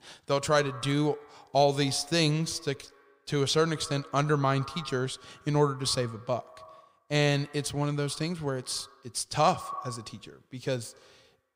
They'll try to do all these things to, to a certain extent, undermine teachers in order to save a buck. And it's one of those things where it's it's tough as a teacher because